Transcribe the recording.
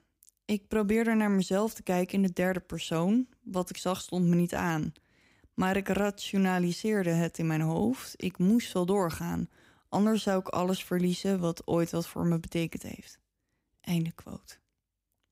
Ik probeerde naar mezelf te kijken in de derde persoon, wat ik zag stond me niet aan. Maar ik rationaliseerde het in mijn hoofd. Ik moest wel doorgaan. Anders zou ik alles verliezen, wat ooit wat voor me betekend heeft. Einde